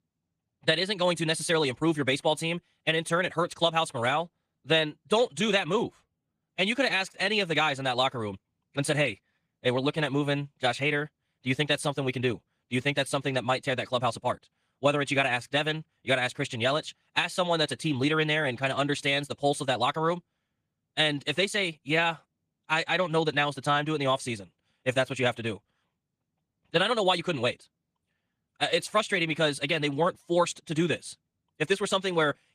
that isn't going to necessarily improve your baseball team, and in turn it hurts clubhouse morale, then don't do that move. And you could have asked any of the guys in that locker room and said, hey, Hey, we're looking at moving Josh Hayter. Do you think that's something we can do? Do you think that's something that might tear that clubhouse apart? Whether it's you got to ask Devin, you got to ask Christian Yelich, ask someone that's a team leader in there and kind of understands the pulse of that locker room. And if they say, "Yeah, I I don't know that now is the time. Do it in the offseason if that's what you have to do," then I don't know why you couldn't wait. Uh, it's frustrating because again, they weren't forced to do this. If this were something where